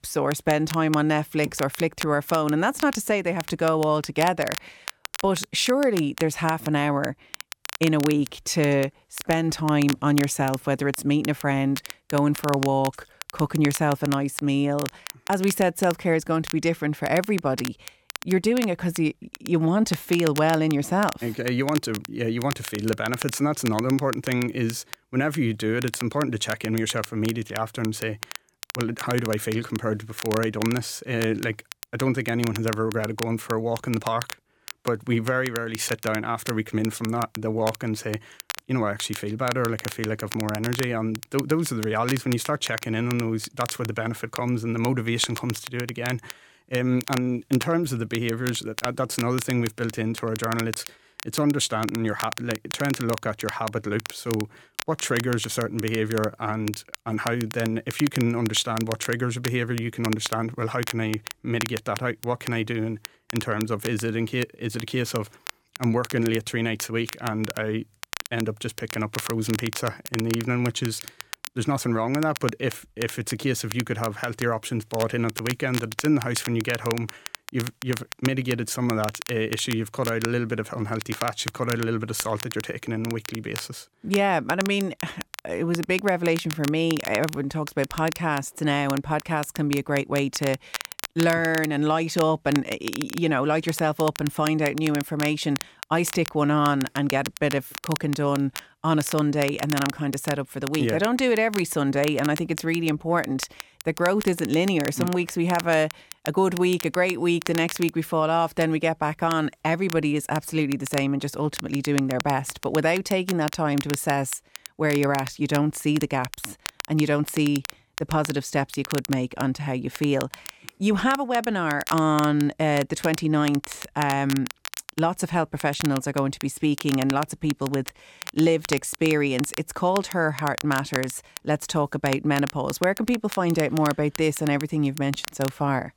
or spend time on Netflix or flick through our phone and that's not to say they have to go all together but surely there's half an hour in a week to spend time on yourself whether it's meeting a friend going for a walk cooking yourself a nice meal as we said self care is going to be different for everybody you're doing it cuz you, you want to feel well in yourself okay, you want to yeah you want to feel the benefits and that's another important thing is whenever you do it it's important to check in with yourself immediately after and say well, how do I feel compared to before I had done this? Uh, like, I don't think anyone has ever regretted going for a walk in the park, but we very rarely sit down after we come in from that the walk and say, you know, I actually feel better. Like, I feel like I've more energy, and th- those are the realities. When you start checking in on those, that's where the benefit comes and the motivation comes to do it again. Um, and in terms of the behaviors, that uh, that's another thing we've built into our journal. It's it's understanding your habit, like, trying to look at your habit loop. So. What triggers a certain behaviour, and and how then, if you can understand what triggers a behaviour, you can understand well, how can I mitigate that out? What can I do in, in terms of is it, in case, is it a case of I'm working late three nights a week and I end up just picking up a frozen pizza in the evening? Which is, there's nothing wrong with that. But if, if it's a case of you could have healthier options bought in at the weekend, that it's in the house when you get home you've you've mitigated some of that uh, issue you've cut out a little bit of unhealthy fats you've cut out a little bit of salt that you're taking in on a weekly basis yeah and i mean it was a big revelation for me everyone talks about podcasts now and podcasts can be a great way to learn and light up and you know, light yourself up and find out new information. I stick one on and get a bit of cooking done on a Sunday and then I'm kind of set up for the week. Yeah. I don't do it every Sunday and I think it's really important. The growth isn't linear. Some mm. weeks we have a a good week, a great week, the next week we fall off, then we get back on. Everybody is absolutely the same and just ultimately doing their best. But without taking that time to assess where you're at, you don't see the gaps and you don't see the positive steps you could make onto how you feel you have a webinar on uh, the 29th um, lots of health professionals are going to be speaking and lots of people with lived experience it's called her heart matters let's talk about menopause where can people find out more about this and everything you've mentioned so far